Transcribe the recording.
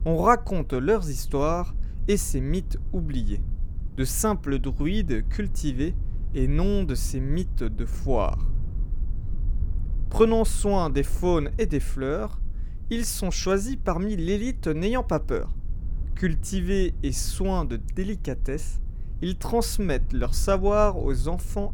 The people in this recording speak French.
On raconte leurs histoires et ces mythes oubliés, De simples druides cultivés et non de ces mythes de foire. Prenons soin des faunes et des fleurs, Ils sont choisis parmi l'élite n'ayant pas peur, Cultivés et soins de délicatesse, ils transmettent leur savoir aux enfants